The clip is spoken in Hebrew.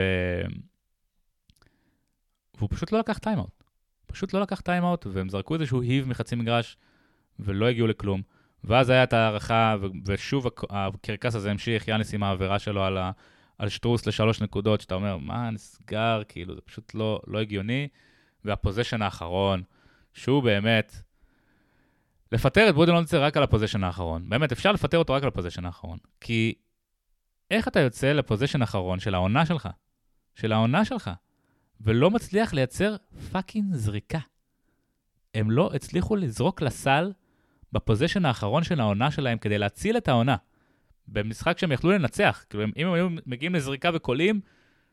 והוא פשוט לא לקח טיים פשוט לא לקח טיימ-אוט, והם זרקו איזשהו היב מחצי מגרש, ולא הגיעו לכלום. ואז היה את ההערכה, ושוב הקרקס הזה המשיך, יאנס עם העבירה שלו על, ה- על שטרוס לשלוש נקודות, שאתה אומר, מה, נסגר, כאילו, זה פשוט לא, לא הגיוני. והפוזיישן האחרון, שהוא באמת, לפטר את בודי נולד לא יוצא רק על הפוזיישן האחרון. באמת, אפשר לפטר אותו רק על הפוזיישן האחרון. כי איך אתה יוצא לפוזיישן האחרון של העונה שלך? של העונה שלך. ולא מצליח לייצר פאקינג זריקה. הם לא הצליחו לזרוק לסל בפוזיישן האחרון של העונה שלהם כדי להציל את העונה. במשחק שהם יכלו לנצח, כאילו אם הם היו מגיעים לזריקה וקולעים,